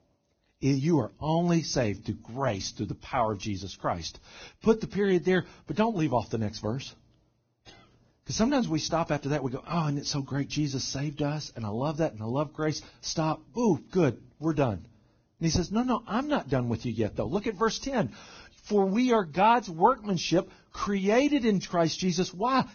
You are only saved through grace, through the power of Jesus Christ. Put the period there, but don't leave off the next verse. Because sometimes we stop after that. We go, Oh, and it's so great. Jesus saved us, and I love that and I love grace. Stop. Boo, good. We're done. He says, No, no, I'm not done with you yet, though. Look at verse 10. For we are God's workmanship created in Christ Jesus. Why?